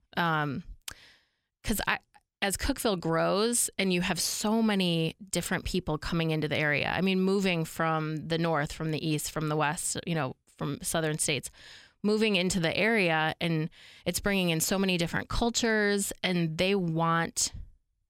because i as cookville grows and you have so many different people coming into the area i mean moving from the north from the east from the west you know from southern states moving into the area and it's bringing in so many different cultures and they want